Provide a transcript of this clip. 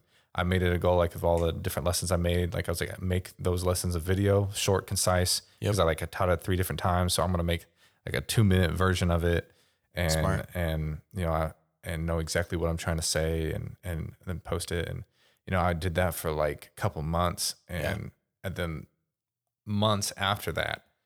I made it a goal, like, of all the different lessons I made, like I was like, make those lessons of video, short, concise, because yep. I like I taught it three different times. So I'm gonna make like a two minute version of it. And, Smart. and, you know, I, and know exactly what I'm trying to say and, and then post it. And, you know, I did that for like a couple months. And, yeah. and then months after that,